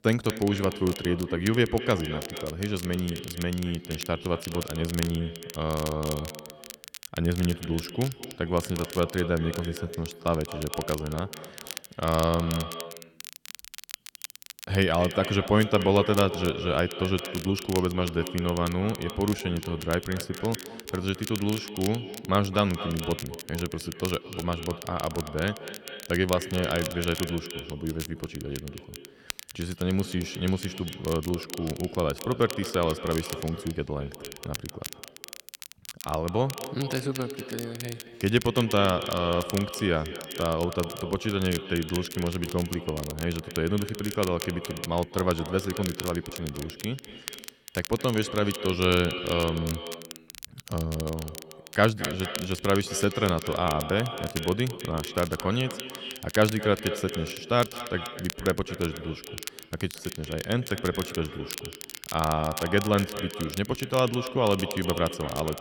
ten, kto používa tvoju triedu, tak ju vie pokaziť napríklad, hej, že zmení, zmení ten štartovací bod a nezmení... Uh, a nezmení tú dĺžku, tak vlastne tá tvoja trieda je v nekonzistentnom stave, čiže je pokazená. Um, hej, ale akože pointa bola teda, že, že, aj to, že tú dĺžku vôbec máš definovanú, je porušenie toho dry principle, pretože ty tú dĺžku máš danú tými bodmi. Hej, že proste to, že máš bod A a bod B, tak je vlastne aj, vieš, aj tú dĺžku, lebo ju vieš vypočítať jednoducho. Čiže si to nemusíš, nemusíš tú dĺžku ukladať v sa, ale spravíš si funkciu get length napríklad alebo keď je potom tá uh, funkcia, tá, tá, to počítanie tej dĺžky môže byť komplikované. Viem, že toto je jednoduchý príklad, ale keby to malo trvať, že dve sekundy trvá vypočtenie dĺžky, tak potom vieš spraviť to, že, um, uh, každý, že, že spravíš si setre na to A a B, na tie body, na štart a koniec, a každýkrát, keď setneš štart, tak prepočítaš dĺžku. A keď setneš aj N, tak prepočítaš dĺžku. A tá getland by ti už nepočítala dĺžku, ale by ti iba vracela. Ale